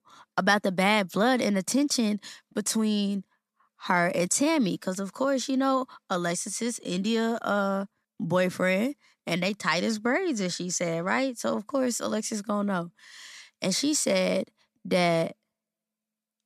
about the bad blood and the tension between her and Tammy. Because of course, you know, Alexis' India uh boyfriend, and they tight his braids, as she said, right? So of course Alexis gonna know. And she said that